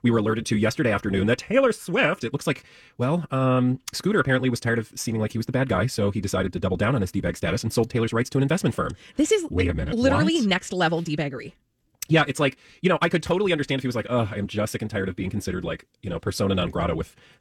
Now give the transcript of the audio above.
we were alerted to yesterday afternoon that Taylor Swift, it looks like, well... Um, Scooter apparently was tired of seeming like he was the bad guy, so he decided to double down on his debag status and sold Taylor's rights to an investment firm. This is Wait a minute. Literally what? next level debaggery. Yeah, it's like, you know, I could totally understand if he was like, Ugh, I am just sick and tired of being considered like, you know, persona non grata with